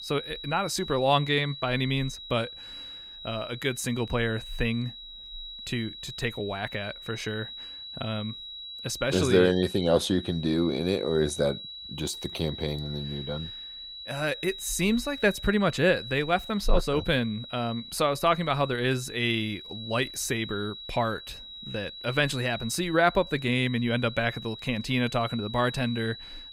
So it, not a super long game by any means, but uh, a good single player thing. To, to take a whack at for sure, um, especially. Is there anything else you can do in it, or is that just the campaign and then you're done? Uh, it seems like that's pretty much it. They left themselves okay. open. Um, so I was talking about how there is a lightsaber part that eventually happens. So you wrap up the game and you end up back at the little cantina talking to the bartender.